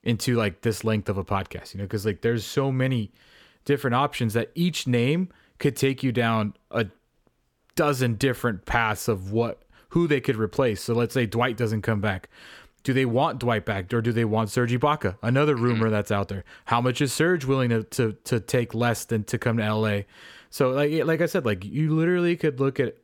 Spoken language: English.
into like this length of a podcast, you know, because like there's so many different options that each name could take you down a dozen different paths of what who they could replace so let's say Dwight doesn't come back do they want Dwight back or do they want Serge Ibaka another mm-hmm. rumor that's out there how much is Serge willing to, to to take less than to come to LA so like like I said like you literally could look at